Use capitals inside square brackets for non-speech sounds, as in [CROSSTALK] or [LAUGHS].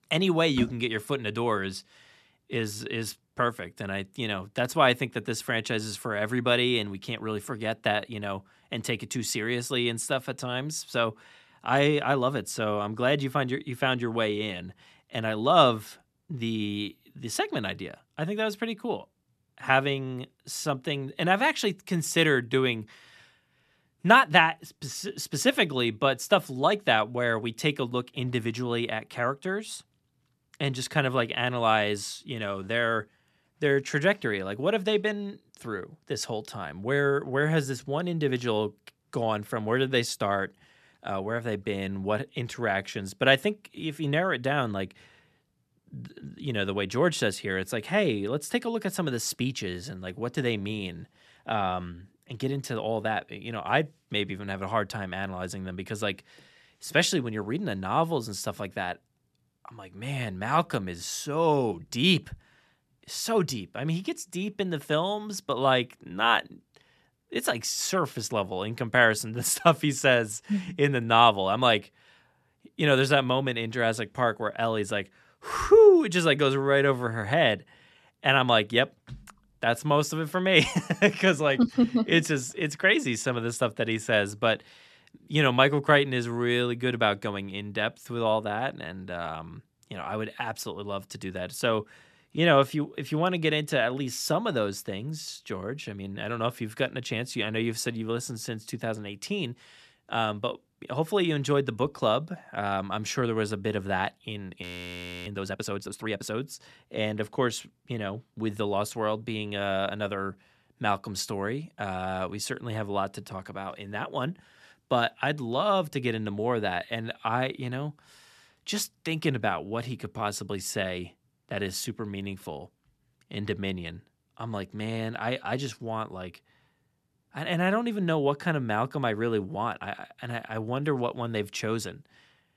any way you can get your foot in the door is is is perfect and i you know that's why i think that this franchise is for everybody and we can't really forget that you know and take it too seriously and stuff at times so i i love it so i'm glad you find your you found your way in and i love the the segment idea, I think that was pretty cool, having something. And I've actually considered doing, not that spe- specifically, but stuff like that, where we take a look individually at characters, and just kind of like analyze, you know, their their trajectory. Like, what have they been through this whole time? Where where has this one individual gone from? Where did they start? Uh, where have they been? What interactions? But I think if you narrow it down, like you know the way george says here it's like hey let's take a look at some of the speeches and like what do they mean um and get into all that you know i maybe even have a hard time analyzing them because like especially when you're reading the novels and stuff like that i'm like man Malcolm is so deep so deep i mean he gets deep in the films but like not it's like surface level in comparison to the stuff he says [LAUGHS] in the novel i'm like you know there's that moment in jurassic park where ellie's like Whew, it just like goes right over her head, and I'm like, "Yep, that's most of it for me," because [LAUGHS] like [LAUGHS] it's just it's crazy some of the stuff that he says. But you know, Michael Crichton is really good about going in depth with all that, and um, you know, I would absolutely love to do that. So, you know, if you if you want to get into at least some of those things, George, I mean, I don't know if you've gotten a chance. I know you've said you've listened since 2018, um, but. Hopefully you enjoyed the book club. Um, I'm sure there was a bit of that in in those episodes, those three episodes. And of course, you know, with the Lost World being uh, another Malcolm story, uh, we certainly have a lot to talk about in that one. But I'd love to get into more of that. And I, you know, just thinking about what he could possibly say that is super meaningful in Dominion, I'm like, man, I I just want like. And I don't even know what kind of Malcolm I really want. I and I, I wonder what one they've chosen,